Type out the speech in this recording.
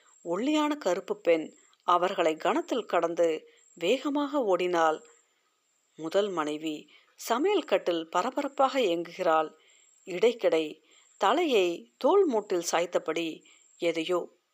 ஒல்லியான கருப்பு பெண் அவர்களை கணத்தில் கடந்து வேகமாக ஓடினால் முதல் மனைவி சமையல் கட்டில் பரபரப்பாக இயங்குகிறாள் இடைக்கடை தலையை தோல் மூட்டில் சாய்த்தபடி எதையோ